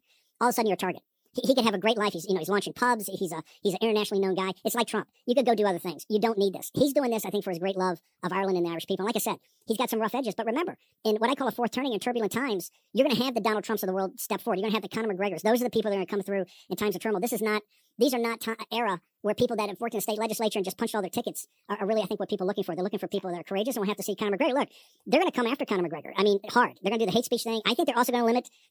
All of a sudden you're a target. He, he could have a great life. He's, you know, he's launching pubs. He's a, he's an internationally known guy. It's like Trump. You could go do other things. You don't need this. He's doing this, I think, for his great love of Ireland and the Irish people. And like I said, he's got some rough edges. But remember, in what I call a fourth turning in turbulent times, you're going to have the Donald Trumps of the world step forward. You're going to have the Conor McGregors. Those are the people that are going to come through in times of turmoil. This is not these are not an uh, era where people that have worked in the state legislature and just punched all their tickets. Are really, I think, what people are looking for. They're looking for people that are courageous, and we'll have to see Conor McGregor. Look, they're going to come after Conor McGregor. I mean, hard. They're going to do the hate speech thing. I think they're also going to limit